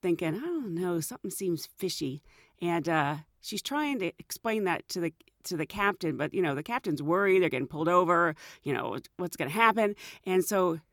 thinking, I don't know, something seems fishy. And uh, she's trying to explain that to the to the captain, but you know the captain's worried. They're getting pulled over. You know what's going to happen, and so